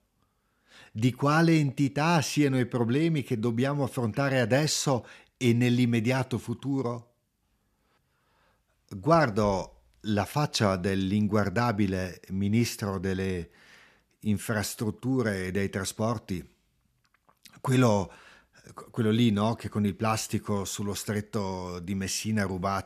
Di quale entità siano i problemi che dobbiamo affrontare adesso e nell'immediato futuro? Guardo la faccia dell'inguardabile ministro delle infrastrutture e dei trasporti, quello. Quello lì no? che con il plastico sullo stretto di Messina